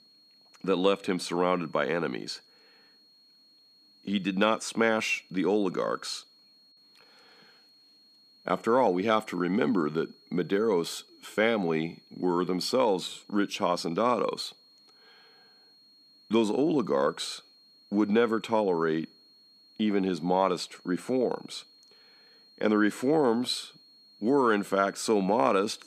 that left him surrounded by enemies. He did not smash the oligarchs. After all, we have to remember that Madero's family were themselves rich hacendados. Those oligarchs would never tolerate even his modest reforms and the reforms were in fact so modest